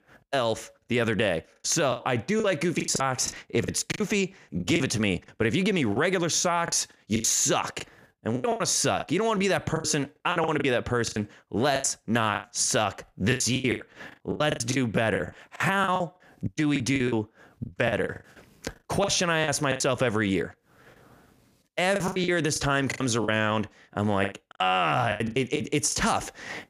Elf the other day so i do like goofy socks if it's goofy give it to me but if you give me regular socks you suck and we don't want to suck you don't want to be that person i don't want to be that person let's not suck this year let's do better how do we do better question i ask myself every year every year this time comes around i'm like ah it, it, it's tough